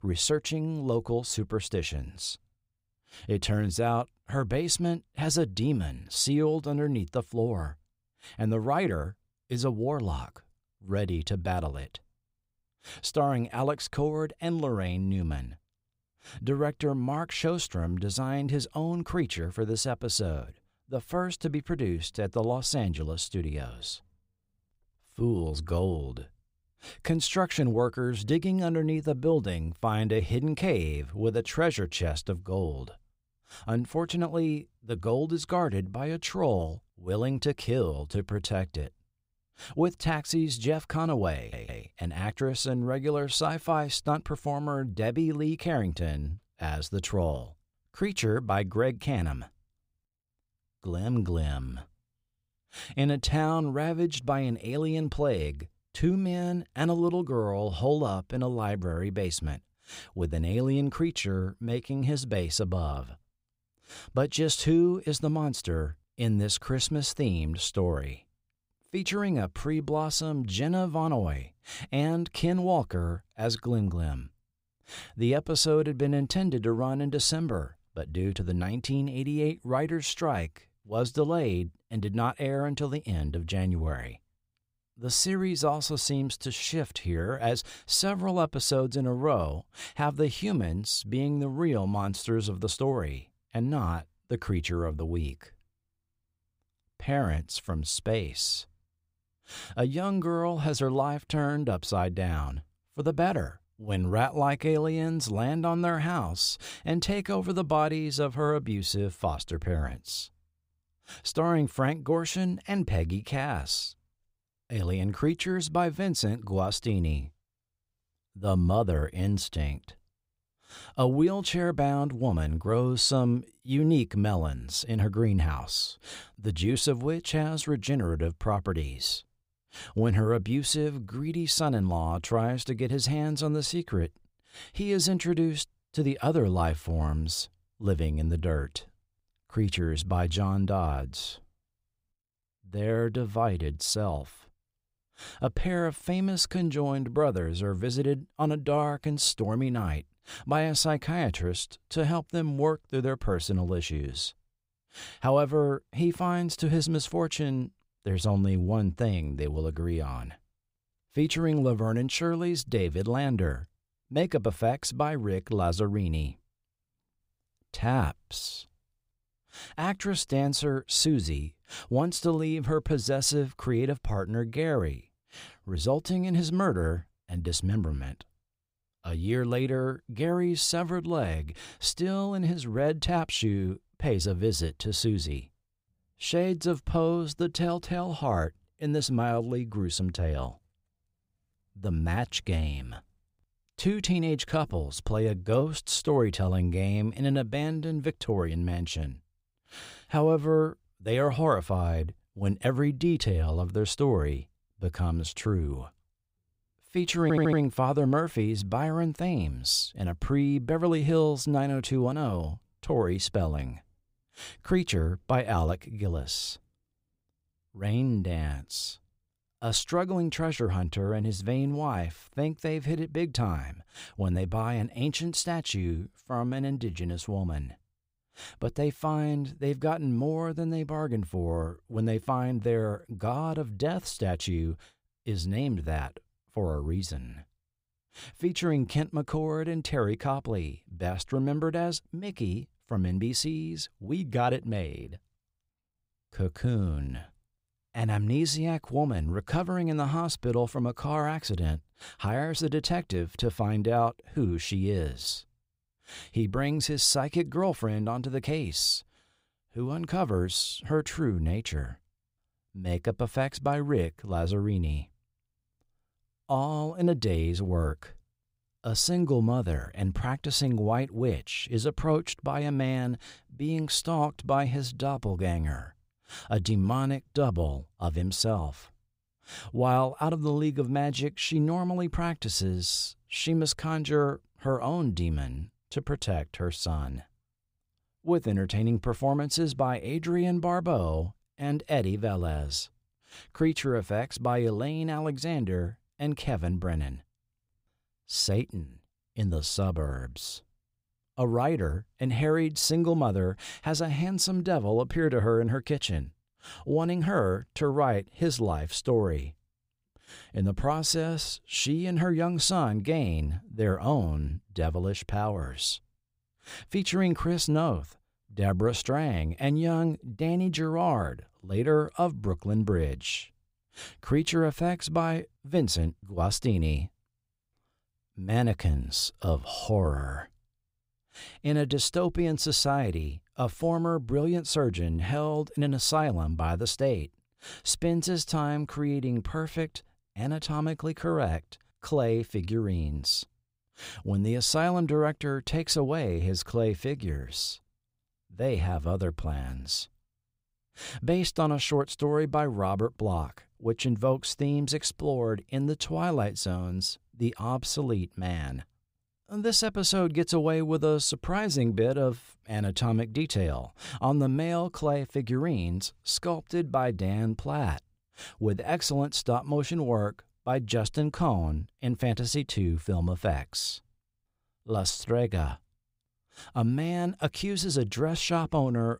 researching local superstitions. It turns out her basement has a demon sealed underneath the floor, and the writer is a warlock ready to battle it. Starring Alex Cord and Lorraine Newman. Director Mark Sjöstrom designed his own creature for this episode, the first to be produced at the Los Angeles studios. Pool's gold construction workers digging underneath a building find a hidden cave with a treasure chest of gold unfortunately the gold is guarded by a troll willing to kill to protect it with taxis jeff conaway and actress and regular sci-fi stunt performer debbie lee carrington as the troll. creature by greg canham glim glim. In a town ravaged by an alien plague, two men and a little girl hole up in a library basement, with an alien creature making his base above. But just who is the monster in this Christmas themed story? Featuring a pre blossom Jenna Vonoy and Ken Walker as Glim Glim. The episode had been intended to run in December, but due to the nineteen eighty eight writers' strike, was delayed and did not air until the end of January. The series also seems to shift here as several episodes in a row have the humans being the real monsters of the story and not the creature of the week. Parents from Space A young girl has her life turned upside down for the better when rat like aliens land on their house and take over the bodies of her abusive foster parents. Starring Frank Gorshin and Peggy Cass. Alien Creatures by Vincent Guastini. The Mother Instinct. A wheelchair bound woman grows some unique melons in her greenhouse, the juice of which has regenerative properties. When her abusive, greedy son in law tries to get his hands on the secret, he is introduced to the other life forms living in the dirt. Creatures by John Dodds Their Divided Self A pair of famous conjoined brothers are visited on a dark and stormy night by a psychiatrist to help them work through their personal issues. However, he finds to his misfortune there's only one thing they will agree on. Featuring Laverne and Shirley's David Lander Makeup Effects by Rick Lazzarini Taps. Actress dancer Susie wants to leave her possessive creative partner Gary, resulting in his murder and dismemberment. A year later, Gary's severed leg, still in his red tap shoe, pays a visit to Susie. Shades of Poe's The Tell Tale Heart in this mildly gruesome tale. The Match Game Two teenage couples play a ghost storytelling game in an abandoned Victorian mansion. However, they are horrified when every detail of their story becomes true. Featuring Father Murphy's Byron Thames in a pre Beverly Hills 90210 Tory spelling. Creature by Alec Gillis. Rain Dance. A struggling treasure hunter and his vain wife think they've hit it big time when they buy an ancient statue from an indigenous woman. But they find they've gotten more than they bargained for when they find their God of Death statue is named that for a reason. Featuring Kent McCord and Terry Copley, best remembered as Mickey from NBC's We Got It Made. Cocoon An amnesiac woman recovering in the hospital from a car accident hires a detective to find out who she is he brings his psychic girlfriend onto the case, who uncovers her true nature. Makeup Effects by Rick Lazzarini. All in a day's work. A single mother and practicing white witch is approached by a man being stalked by his doppelganger, a demonic double of himself. While out of the League of Magic she normally practises, she must conjure her own demon, to protect her son, with entertaining performances by Adrian Barbeau and Eddie Velez, creature effects by Elaine Alexander and Kevin Brennan, Satan in the Suburbs: A writer and harried single mother has a handsome devil appear to her in her kitchen, wanting her to write his life story. In the process, she and her young son gain their own devilish powers. Featuring Chris Noth, Deborah Strang, and young Danny Gerard, later of Brooklyn Bridge. Creature effects by Vincent Guastini. Mannequins of Horror. In a dystopian society, a former brilliant surgeon held in an asylum by the state spends his time creating perfect, anatomically correct clay figurines when the asylum director takes away his clay figures they have other plans based on a short story by robert block which invokes themes explored in the twilight zone's the obsolete man. this episode gets away with a surprising bit of anatomic detail on the male clay figurines sculpted by dan platt with excellent stop-motion work by Justin Cohn in Fantasy II film effects. La Strega A man accuses a dress shop owner